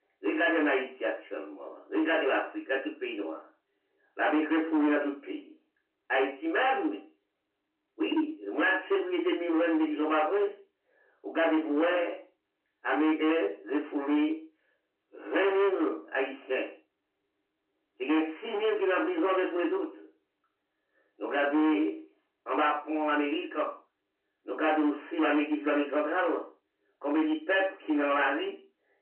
Regardez en Haïti actuellement. Regardez l'Afrique, regardez tout pays noir. L'Amérique est foulée dans tout pays. Haïti même, oui, le mois de février 2022 qui sont passés, vous garde pour les Américains refoulé 20 000 Haïtiens il y a 6 000 qui sont en prison pour toutes Nous regardons en bas pour l'Amérique. Nous regardons aussi l'Amérique du centrale. Comme il dit Pepe qui, sont dans la vie,